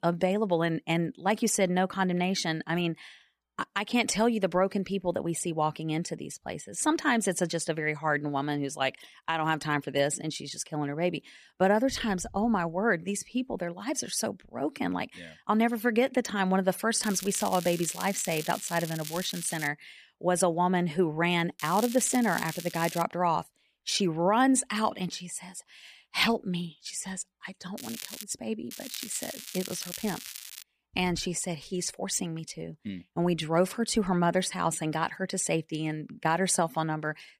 available. And, and like you said, no condemnation. I mean, I can't tell you the broken people that we see walking into these places. Sometimes it's a, just a very hardened woman who's like, I don't have time for this. And she's just killing her baby. But other times, oh my word, these people, their lives are so broken. Like yeah. I'll never forget the time, one of the first times we saw a baby's life saved outside of an abortion center was a woman who ran out of the center after the guy dropped her off. She runs out and she says, Help me. She says, I don't want to kill this baby. But she says, it was her pimp. And she said, He's forcing me to. And we drove her to her mother's house and got her to safety and got her cell phone number,